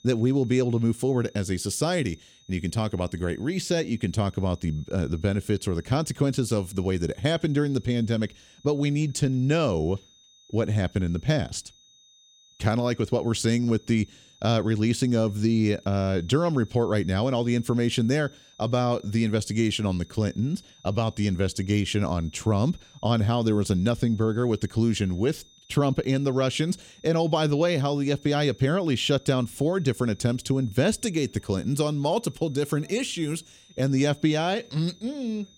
that we will be able to move forward as a society. And you can talk about the Great Reset, you can talk about the, uh, the benefits or the consequences of the way that it happened during the pandemic, but we need to know what happened in the past. Kind of like with what we're seeing with the uh, releasing of the uh, Durham report right now and all the information there about the investigation on the Clintons, about the investigation on Trump, on how there was a nothing burger with the collusion with Trump and the Russians. And oh, by the way, how the FBI apparently shut down four different attempts to investigate the Clintons on multiple different issues. And the FBI, mm-mm,